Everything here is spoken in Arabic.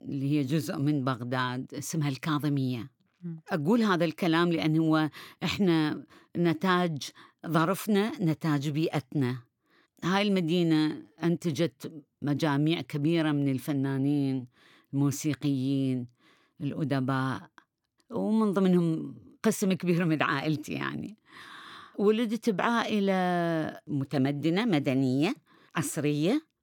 هي جزء من بغداد اسمها الكاظميه اقول هذا الكلام لان هو احنا نتاج ظرفنا نتاج بيئتنا هاي المدينه انتجت مجاميع كبيره من الفنانين الموسيقيين الادباء ومن ضمنهم قسم كبير من عائلتي يعني ولدت بعائله متمدنه مدنيه عصريه